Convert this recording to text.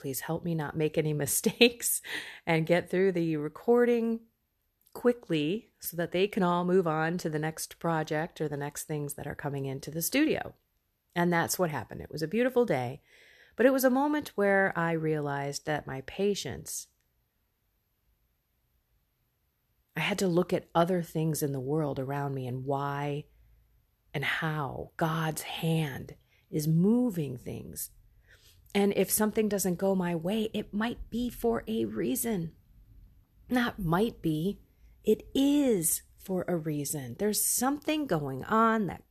help me not make any mistakes and get through the recording Quickly, so that they can all move on to the next project or the next things that are coming into the studio. And that's what happened. It was a beautiful day, but it was a moment where I realized that my patience. I had to look at other things in the world around me and why and how God's hand is moving things. And if something doesn't go my way, it might be for a reason. Not might be. It is for a reason. There's something going on that